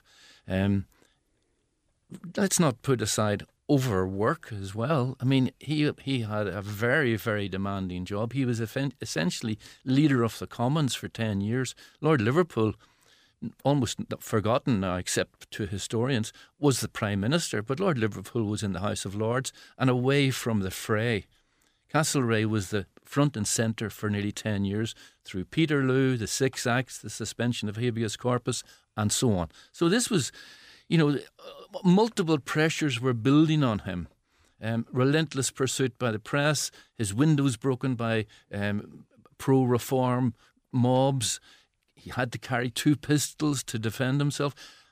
Um, let's not put aside. Overwork as well. I mean, he he had a very very demanding job. He was essentially leader of the Commons for ten years. Lord Liverpool, almost forgotten now except to historians, was the Prime Minister. But Lord Liverpool was in the House of Lords and away from the fray. Castlereagh was the front and centre for nearly ten years through Peterloo, the Six Acts, the suspension of habeas corpus, and so on. So this was. You know, multiple pressures were building on him. Um, relentless pursuit by the press, his windows broken by um, pro reform mobs. He had to carry two pistols to defend himself.